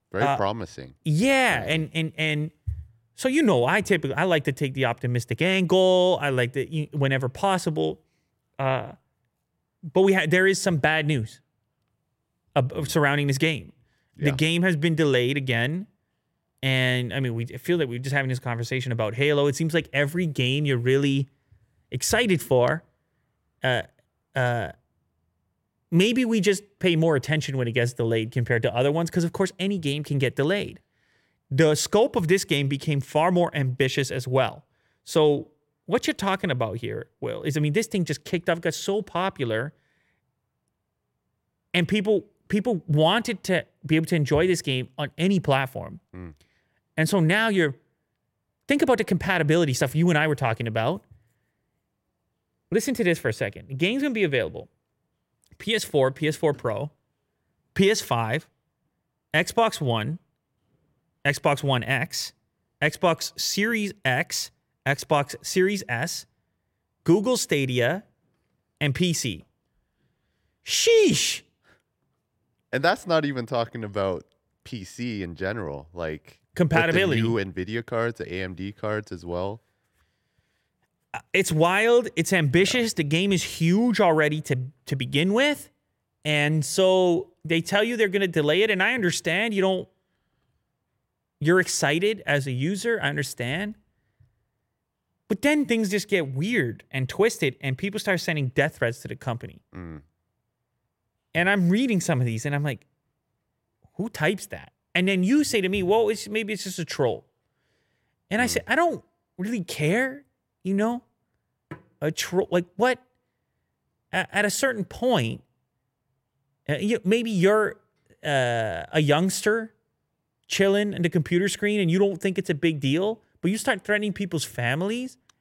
Mm-hmm. Very uh, promising. Yeah, mm-hmm. and and and so you know, I typically I like to take the optimistic angle. I like to, whenever possible. Uh, but we ha- there is some bad news ab- surrounding this game. Yeah. The game has been delayed again. And I mean, we feel that we're just having this conversation about Halo. It seems like every game you're really excited for. Uh, uh, maybe we just pay more attention when it gets delayed compared to other ones, because of course any game can get delayed. The scope of this game became far more ambitious as well. So what you're talking about here, Will, is I mean, this thing just kicked off, got so popular, and people people wanted to be able to enjoy this game on any platform. Mm and so now you're think about the compatibility stuff you and i were talking about listen to this for a second the game's going to be available ps4 ps4 pro ps5 xbox one xbox one x xbox series x xbox series s google stadia and pc sheesh and that's not even talking about pc in general like Compatibility. The new NVIDIA cards, the AMD cards as well. It's wild. It's ambitious. Yeah. The game is huge already to, to begin with. And so they tell you they're going to delay it. And I understand you don't. You're excited as a user. I understand. But then things just get weird and twisted, and people start sending death threats to the company. Mm. And I'm reading some of these and I'm like, who types that? And then you say to me, well, it's, maybe it's just a troll. And I say, I don't really care, you know? A troll? Like, what? At, at a certain point, uh, you, maybe you're uh, a youngster chilling in the computer screen and you don't think it's a big deal, but you start threatening people's families